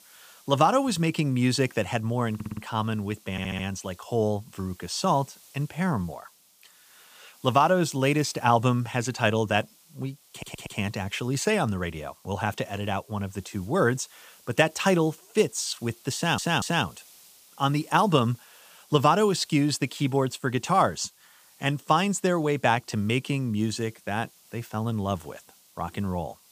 Lovato was making music that had more in common with bands like Hole, Veruca Salt, and Paramore. Lovato's latest album has a title that we can't actually say on the radio. We'll have to edit out one of the two words, but that title fits with the sound. On the album, Lovato eschews the keyboards for guitars and finds their way back to making music that. They fell in love with rock and roll.